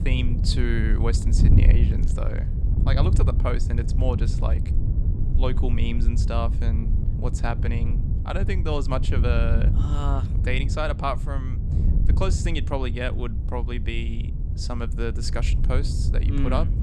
to Western Sydney Asians, though. Like, I looked at the post and it's more just like local memes and stuff and what's happening. I don't think there was much of a uh. dating site apart from the closest thing you'd probably get would probably be some of the discussion posts that you mm. put up